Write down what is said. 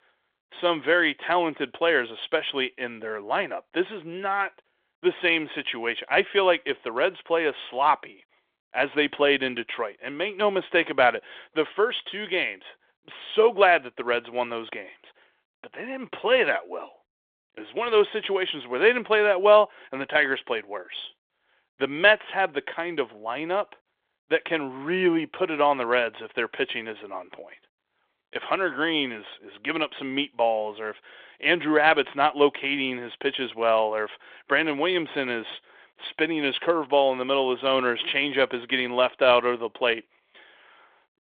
some very talented players especially in their lineup this is not the same situation i feel like if the reds play as sloppy as they played in detroit and make no mistake about it the first two games i'm so glad that the reds won those games but they didn't play that well it was one of those situations where they didn't play that well and the tigers played worse the mets have the kind of lineup that can really put it on the reds if their pitching isn't on point if Hunter Green is, is giving up some meatballs or if Andrew Abbott's not locating his pitches well or if Brandon Williamson is spinning his curveball in the middle of the zone or his changeup is getting left out of the plate,